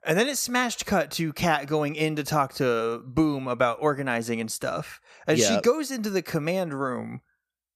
and then it smashed cut to cat going in to talk to boom about organizing and stuff and yep. she goes into the command room